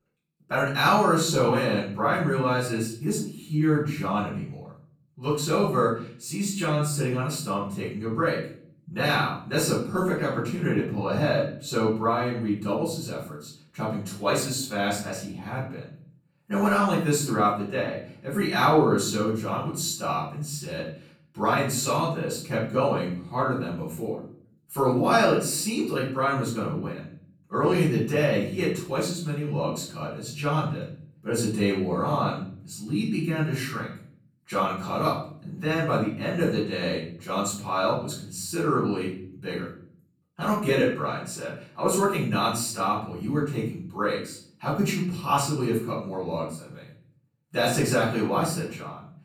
At an hour or so in, Brian realizes he doesn't hear John anymore. Looks over, sees John sitting on a stump taking a break. Now, that's a perfect opportunity to pull ahead, so Brian redoubles his efforts, chopping twice as fast as he had been. And it went on like this throughout the day. Every hour or so, John would stop and sit, Brian saw this, kept going harder than before. For a while, it seemed like Brian was gonna win. Early in the day, he had twice as many logs cut as John did. But as the day wore on, his lead began to shrink. John caught up, and then by the end of the day, John's pile was considerably bigger. I don't get it," Brian said. "I was working nonstop while you were taking breaks. How could you possibly have cut more logs than me?" That's exactly why," said John.